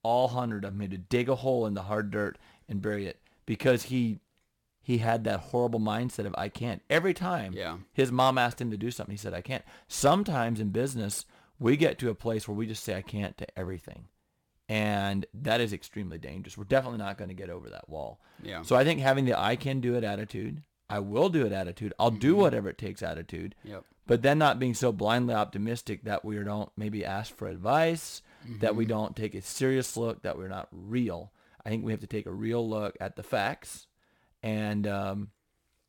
all hundred of me to dig a hole in the hard dirt and bury it because he he had that horrible mindset of I can't. Every time yeah. his mom asked him to do something, he said, I can't. Sometimes in business, we get to a place where we just say I can't to everything. And that is extremely dangerous. We're definitely not going to get over that wall. Yeah. So I think having the I can do it attitude, I will do it attitude, mm-hmm. I'll do whatever it takes attitude, yep. but then not being so blindly optimistic that we don't maybe ask for advice, mm-hmm. that we don't take a serious look, that we're not real. I think we have to take a real look at the facts. And um,